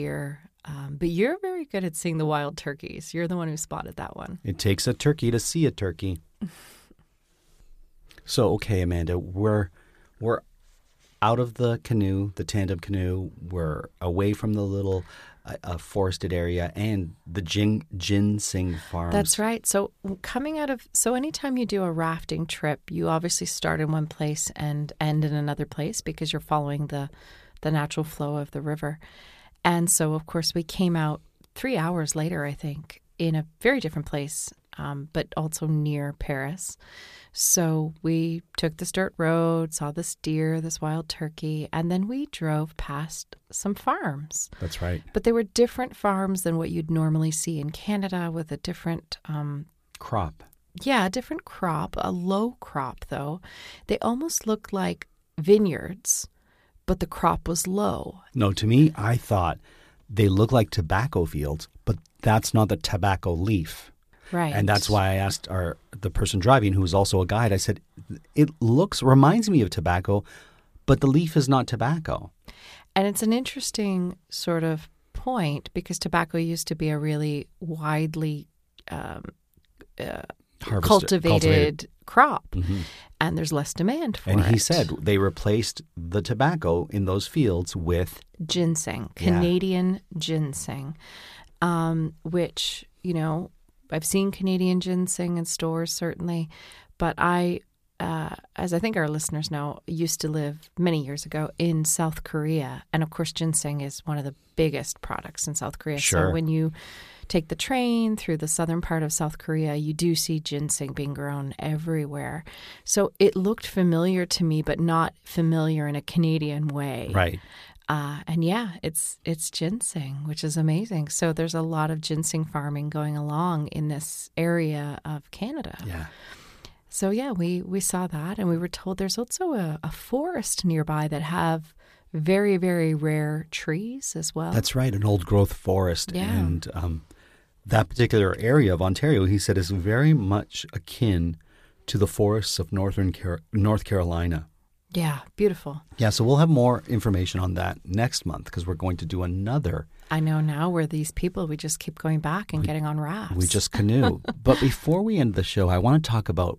um, but you're very good at seeing the wild turkeys you're the one who spotted that one it takes a turkey to see a turkey so okay amanda we're we're out of the canoe the tandem canoe we're away from the little a forested area and the Jing, ginseng farm. That's right. So coming out of so anytime you do a rafting trip, you obviously start in one place and end in another place because you're following the the natural flow of the river. And so, of course, we came out three hours later, I think, in a very different place, um, but also near Paris. So we took this dirt road, saw this deer, this wild turkey, and then we drove past some farms. That's right. But they were different farms than what you'd normally see in Canada with a different um, crop. Yeah, a different crop, a low crop, though. They almost looked like vineyards, but the crop was low. No, to me, I thought they look like tobacco fields, but that's not the tobacco leaf. Right. And that's why I asked our, the person driving, who was also a guide, I said, it looks, reminds me of tobacco, but the leaf is not tobacco. And it's an interesting sort of point because tobacco used to be a really widely um, uh, cultivated, cultivated crop, mm-hmm. and there's less demand for and it. And he said they replaced the tobacco in those fields with ginseng, Canadian yeah. ginseng, um, which, you know, I've seen Canadian ginseng in stores, certainly, but I, uh, as I think our listeners know, used to live many years ago in South Korea. And of course, ginseng is one of the biggest products in South Korea. Sure. So when you take the train through the southern part of South Korea, you do see ginseng being grown everywhere. So it looked familiar to me, but not familiar in a Canadian way. Right. Uh, and yeah, it's it's ginseng, which is amazing. So there's a lot of ginseng farming going along in this area of Canada. Yeah. So yeah, we, we saw that and we were told there's also a, a forest nearby that have very, very rare trees as well. That's right, an old growth forest. Yeah. and um, that particular area of Ontario he said, is very much akin to the forests of northern Car- North Carolina. Yeah, beautiful. Yeah, so we'll have more information on that next month because we're going to do another. I know now we're these people. We just keep going back and we, getting on rafts. We just canoe. but before we end the show, I want to talk about